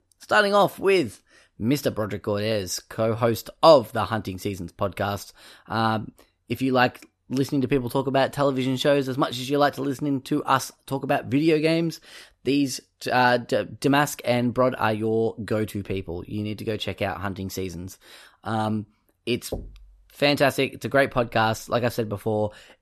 Starting off with Mr. Broderick Gordes, co host of the Hunting Seasons podcast. Um, if you like listening to people talk about television shows as much as you like to listen to us talk about video games, these, uh, D- Damask and Broad are your go-to people. You need to go check out Hunting Seasons. Um, it's fantastic. It's a great podcast. Like I said before,